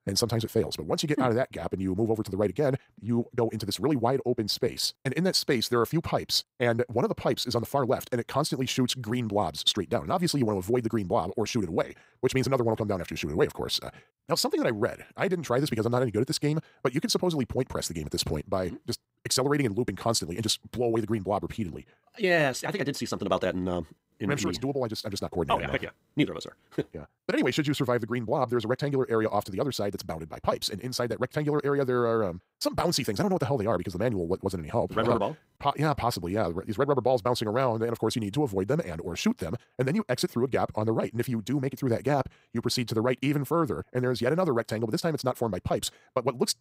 and sometimes it fails. But once you get hmm. out of that gap and you move over to the right again, you go into this really wide open space. And in that space, there are a few pipes, and one of the pipes is on the far left, and it constantly shoots green blobs straight down. And obviously, you want to avoid the green blob or shoot it away, which means another one will come down after you shoot it away. Of course. Uh, now, something that I read—I didn't try this because I'm not any good at this game—but you can supposedly point press the game at this point by mm-hmm. just accelerating and looping constantly and just blow away the green blob repeatedly. Yes, yeah, I think I did see something about that, and in, um, in, I'm in sure the- it's doable. I just I'm just not coordinating. Oh yeah, enough. heck yeah, neither of us are. yeah, but anyway, should you survive the green blob, there is a rectangular area off to the other side that's bounded by pipes, and inside that rectangular area there are um, some bouncy things. I don't know what the hell they are because the manual wasn't any help. The red rubber ball. Po- yeah possibly yeah these red rubber balls bouncing around and of course you need to avoid them and or shoot them and then you exit through a gap on the right and if you do make it through that gap you proceed to the right even further and there is yet another rectangle but this time it's not formed by pipes but what looks